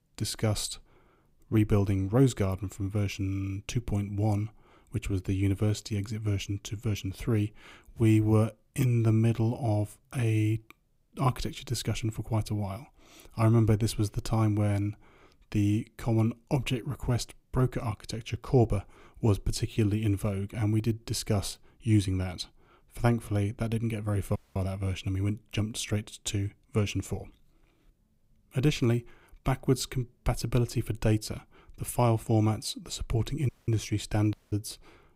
discussed rebuilding Rose Garden from version 2.1, which was the university exit version, to version 3, we were in the middle of a architecture discussion for quite a while i remember this was the time when the common object request broker architecture corba was particularly in vogue and we did discuss using that for thankfully that didn't get very far that version and we went, jumped straight to version 4 additionally backwards compatibility for data the file formats the supporting industry standards